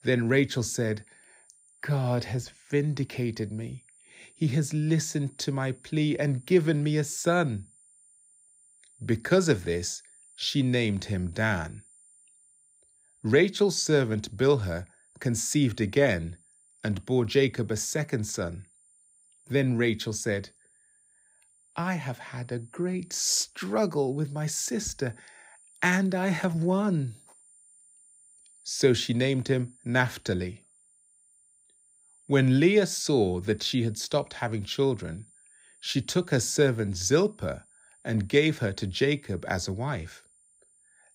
Then Rachel said, God has vindicated me. He has listened to my plea and given me a son. Because of this, she named him Dan. Rachel's servant Bilhah conceived again and bore Jacob a second son. Then Rachel said, I have had a great struggle with my sister. And I have won. So she named him Naphtali. When Leah saw that she had stopped having children, she took her servant Zilpah and gave her to Jacob as a wife.